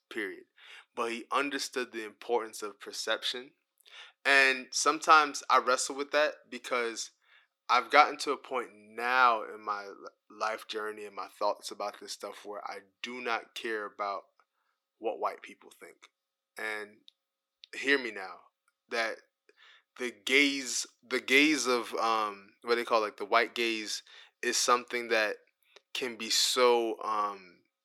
period but he understood the importance of perception and sometimes i wrestle with that because i've gotten to a point now in my life journey and my thoughts about this stuff where i do not care about what white people think and hear me now that the gaze the gaze of um what they call it, like the white gaze is something that can be so um